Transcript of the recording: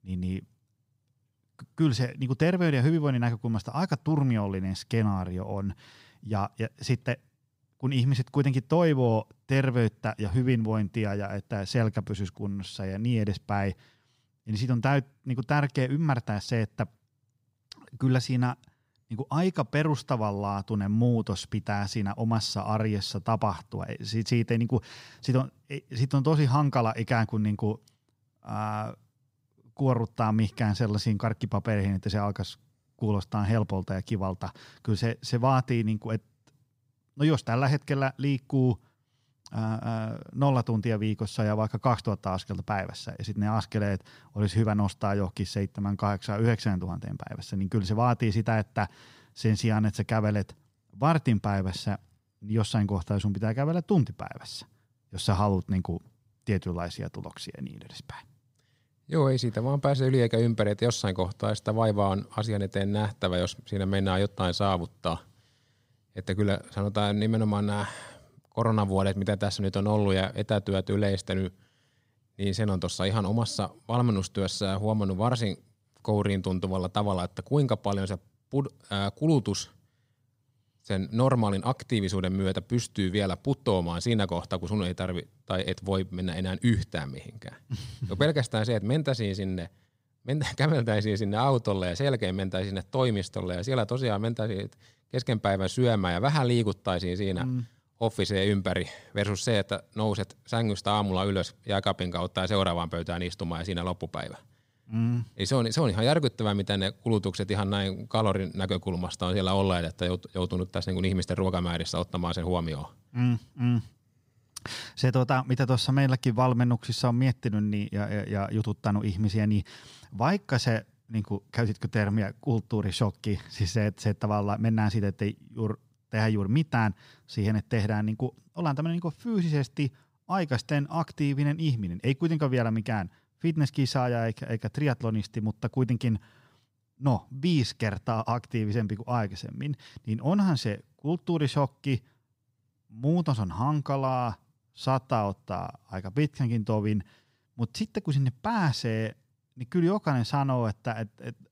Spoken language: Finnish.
Niin, niin kyllä se niin terveyden ja hyvinvoinnin näkökulmasta aika turmiollinen skenaario on. ja, ja sitten kun ihmiset kuitenkin toivoo terveyttä ja hyvinvointia ja että selkä kunnossa ja niin edespäin, niin siitä on täyt, niin kuin tärkeä ymmärtää se, että kyllä siinä niin kuin aika perustavanlaatuinen muutos pitää siinä omassa arjessa tapahtua. Siitä, ei, niin kuin, siitä, on, ei, siitä on tosi hankala ikään kuin, niin kuin kuorruttaa mihkään sellaisiin karkkipaperihin, että se alkaisi kuulostaa helpolta ja kivalta. Kyllä se, se vaatii, niin kuin, että No jos tällä hetkellä liikkuu ää, nollatuntia viikossa ja vaikka 2000 askelta päivässä, ja sitten ne askeleet olisi hyvä nostaa johonkin 7, 8, 9 000 päivässä, niin kyllä se vaatii sitä, että sen sijaan, että sä kävelet vartinpäivässä, niin jossain kohtaa sun pitää kävellä tuntipäivässä, jos sä haluat niin tietynlaisia tuloksia ja niin edespäin. Joo, ei siitä vaan pääse yli eikä ympäri, että jossain kohtaa sitä vaivaa on asian eteen nähtävä, jos siinä mennään jotain saavuttaa että kyllä sanotaan nimenomaan nämä koronavuodet, mitä tässä nyt on ollut ja etätyöt yleistynyt, niin sen on tuossa ihan omassa valmennustyössä huomannut varsin kouriin tuntuvalla tavalla, että kuinka paljon se kulutus sen normaalin aktiivisuuden myötä pystyy vielä putoamaan siinä kohtaa, kun sun ei tarvi tai et voi mennä enää yhtään mihinkään. No pelkästään se, että mentäisiin sinne käveltäisiin sinne autolle ja selkeä jälkeen sinne toimistolle ja siellä tosiaan mentäisiin keskenpäivän syömään ja vähän liikuttaisiin siinä mm. officeen ympäri versus se, että nouset sängystä aamulla ylös ja kautta ja seuraavaan pöytään istumaan ja siinä loppupäivä. Mm. Eli se, on, se on ihan järkyttävää, mitä ne kulutukset ihan näin kalorin näkökulmasta on siellä olleet, että joutunut tässä niin kuin ihmisten ruokamäärissä ottamaan sen huomioon. Mm, mm. Se, tota, mitä tuossa meilläkin valmennuksissa on miettinyt niin, ja, ja jututtanut ihmisiä, niin vaikka se, niin kuin, käytitkö termiä kulttuurishokki, siis se, että, se, että tavallaan mennään siitä, että ei juur, tehdä juuri mitään siihen, että tehdään, niin kuin, ollaan tämmöinen niin kuin fyysisesti aikaisten aktiivinen ihminen, ei kuitenkaan vielä mikään fitnesskisaaja eikä, eikä triatlonisti, mutta kuitenkin no, viisi kertaa aktiivisempi kuin aikaisemmin, niin onhan se kulttuurishokki, muutos on hankalaa, saattaa ottaa aika pitkänkin tovin, mutta sitten kun sinne pääsee niin kyllä jokainen sanoo, että et, et,